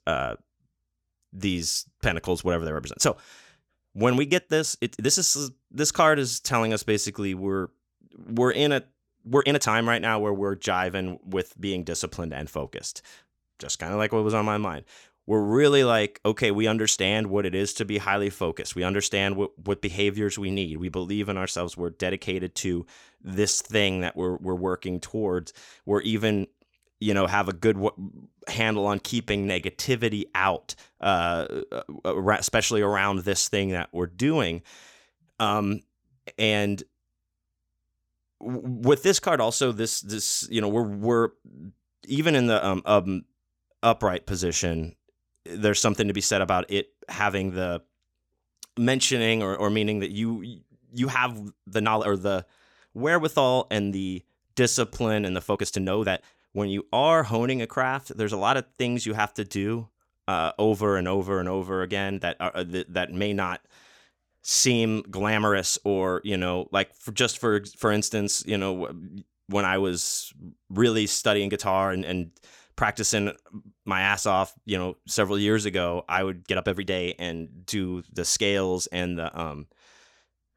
uh, these Pentacles, whatever they represent. So when we get this, it, this is this card is telling us basically we're we're in a we're in a time right now where we're jiving with being disciplined and focused, just kind of like what was on my mind we're really like okay we understand what it is to be highly focused we understand what, what behaviors we need we believe in ourselves we're dedicated to this thing that we're we're working towards we're even you know have a good wh- handle on keeping negativity out uh, especially around this thing that we're doing um, and with this card also this this you know we're we're even in the um, um upright position there's something to be said about it having the mentioning or or meaning that you you have the know or the wherewithal and the discipline and the focus to know that when you are honing a craft there's a lot of things you have to do uh, over and over and over again that are, that may not seem glamorous or you know like for just for for instance you know when i was really studying guitar and, and practicing my ass off you know several years ago I would get up every day and do the scales and the um